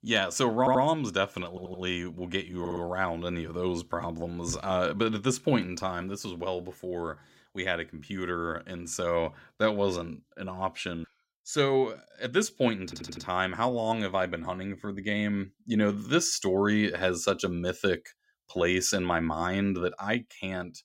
Yeah, so ROMs definitely will get you around any of those problems. Uh, but at this point in time, this was well before we had a computer, and so that wasn't an option. So at this point in time, how long have I been hunting for the game? You know, this story has such a mythic place in my mind that I can't